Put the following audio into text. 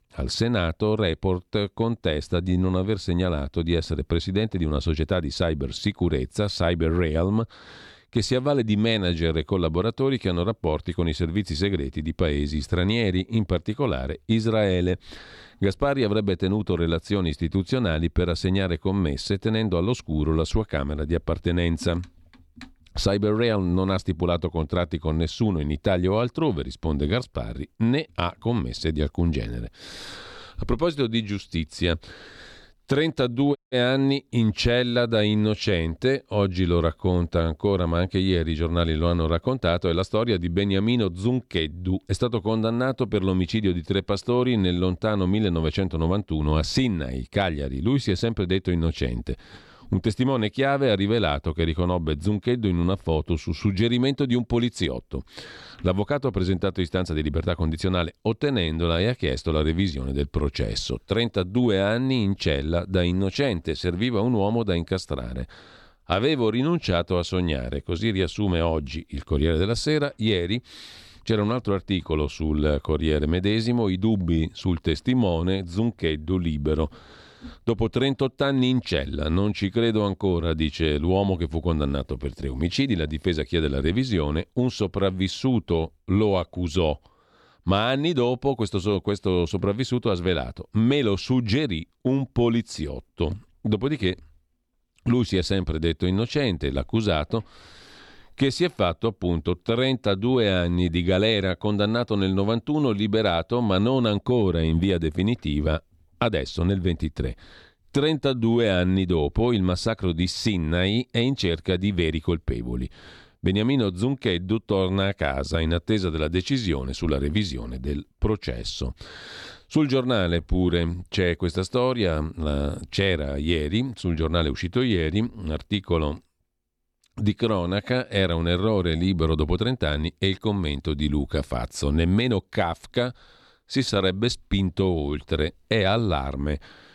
al Senato Report contesta di non aver segnalato di essere presidente di una società di cybersicurezza, Cyber Realm. Che si avvale di manager e collaboratori che hanno rapporti con i servizi segreti di paesi stranieri, in particolare Israele. Gasparri avrebbe tenuto relazioni istituzionali per assegnare commesse, tenendo all'oscuro la sua camera di appartenenza. Cyberreal non ha stipulato contratti con nessuno in Italia o altrove, risponde Gasparri, né ha commesse di alcun genere. A proposito di giustizia. 32 anni in cella da innocente, oggi lo racconta ancora, ma anche ieri i giornali lo hanno raccontato. È la storia di Beniamino Zuncheddu. È stato condannato per l'omicidio di tre pastori nel lontano 1991 a Sinai, Cagliari. Lui si è sempre detto innocente. Un testimone chiave ha rivelato che riconobbe Zuncheddo in una foto su suggerimento di un poliziotto. L'avvocato ha presentato istanza di libertà condizionale ottenendola e ha chiesto la revisione del processo. 32 anni in cella da innocente serviva un uomo da incastrare. Avevo rinunciato a sognare. Così riassume oggi il Corriere della Sera. Ieri c'era un altro articolo sul Corriere medesimo, i dubbi sul testimone Zuncheddo libero. Dopo 38 anni in cella, non ci credo ancora, dice l'uomo che fu condannato per tre omicidi. La difesa chiede la revisione. Un sopravvissuto lo accusò. Ma anni dopo, questo, questo sopravvissuto ha svelato: Me lo suggerì un poliziotto. Dopodiché, lui si è sempre detto innocente, l'accusato, che si è fatto appunto 32 anni di galera. Condannato nel 91, liberato ma non ancora in via definitiva. Adesso, nel 23, 32 anni dopo, il massacro di Sinai è in cerca di veri colpevoli. Beniamino Zuncheddu torna a casa in attesa della decisione sulla revisione del processo. Sul giornale pure c'è questa storia, c'era ieri, sul giornale uscito ieri, un articolo di cronaca era un errore libero dopo 30 anni e il commento di Luca Fazzo, nemmeno Kafka... Si sarebbe spinto oltre, è allarme.